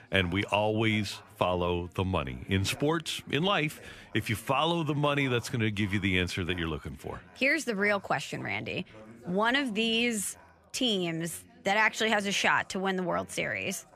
and we always follow the money in sports, in life. If you follow the money, that's going to give you the answer that you're looking for. Here's the real question, Randy. One of these teams. That actually has a shot to win the World Series.